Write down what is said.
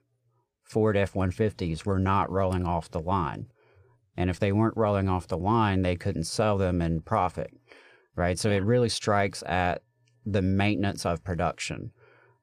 ford f-150s were not rolling off the line and if they weren't rolling off the line they couldn't sell them in profit right so it really strikes at the maintenance of production